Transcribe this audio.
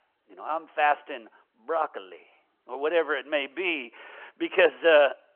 You know, I'm fasting broccoli or whatever it may be because